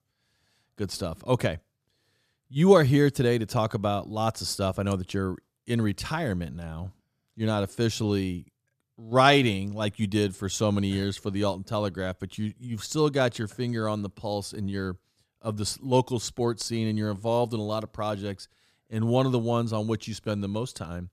good stuff. Okay, you are here today to talk about lots of stuff. I know that you're in retirement now. You're not officially writing like you did for so many years for the Alton Telegraph, but you you've still got your finger on the pulse and you're of the local sports scene, and you're involved in a lot of projects. And one of the ones on which you spend the most time